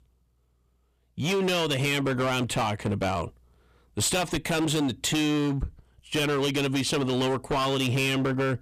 you know the hamburger i'm talking about the stuff that comes in the tube is generally going to be some of the lower quality hamburger